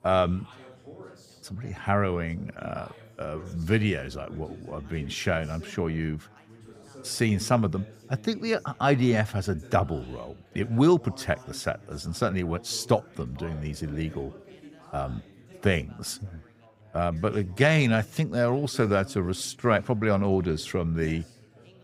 Um, Some really harrowing uh, uh, videos, like what I've been shown. I'm sure you've. Seen some of them. I think the IDF has a double role. It will protect the settlers, and certainly it won't stop them doing these illegal um, things. Yeah. Uh, but again, I think they are also there to restrain, probably on orders from the